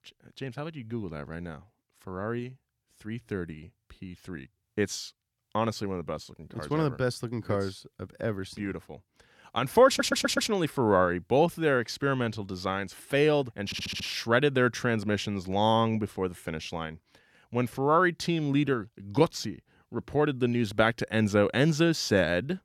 James, how about you Google that right now? Ferrari 330 P3. It's honestly one of the best looking cars. It's one of ever. the best looking cars it's I've ever seen. Beautiful. Unfortunately, Ferrari, both of their experimental designs failed and shredded their transmissions long before the finish line. When Ferrari team leader Gozzi reported the news back to Enzo, Enzo said,